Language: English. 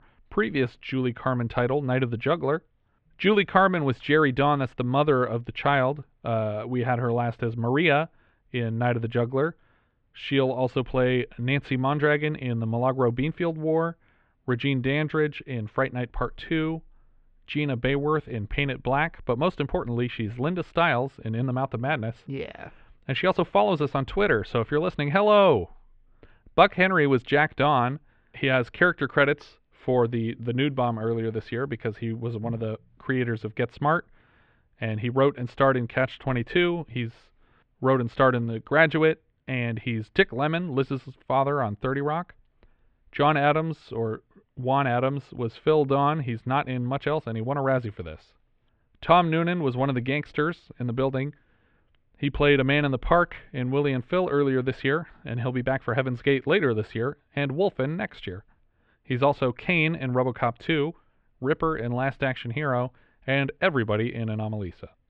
previous Julie Carmen title, Night of the Juggler. Julie Carmen was Jerry Dawn. That's the mother of the child. Uh, we had her last as Maria in Night of the Juggler. She'll also play Nancy Mondragon in The Milagro Beanfield War, Regine Dandridge in Fright Night Part Two. Gina Bayworth in Paint It Black, but most importantly, she's Linda Stiles in In the Mouth of Madness. Yeah. And she also follows us on Twitter. So if you're listening, hello. Buck Henry was Jack Don. He has character credits for the the nude bomb earlier this year because he was one of the creators of Get Smart. And he wrote and starred in Catch 22. He's wrote and starred in The Graduate. And he's Dick Lemon, Liz's father on 30 Rock. John Adams, or. Juan Adams was filled on. He's not in much else, and he won a Razzie for this. Tom Noonan was one of the gangsters in the building. He played A Man in the Park in willie and Phil earlier this year, and he'll be back for Heaven's Gate later this year, and Wolfen next year. He's also Kane in Robocop 2, Ripper in Last Action Hero, and everybody in Anomalisa.